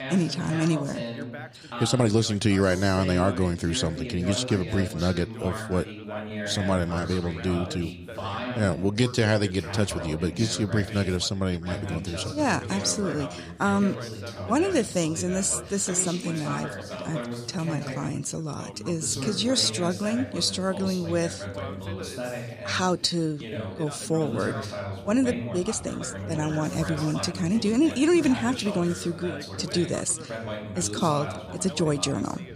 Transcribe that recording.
anytime, anywhere. If somebody's listening to you right now and they are going through something, can you just give a brief nugget of what somebody might be able to do? To you know, we'll get to how they get in touch with you, but give you a brief nugget of somebody might be going through something. Yeah, absolutely. Um, one of the things, and this, this is something that I've, I've tell my clients a lot is, cause you're struggling, you're struggling with how to go forward. One of the biggest things that I want everyone to kind of do, and you don't even have to be going through grief to do this, is called, it's a joy journal.